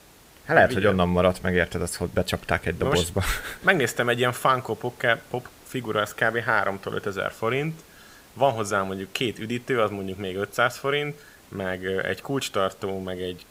Hát lehet, Igen. hogy onnan maradt, megérted ezt, hogy becsapták egy dobozba. Most, megnéztem egy ilyen Funko Poké, Pop figura, ez kb. 3-től forint. Van hozzá mondjuk két üdítő, az mondjuk még 500 forint, meg egy tartó, meg egy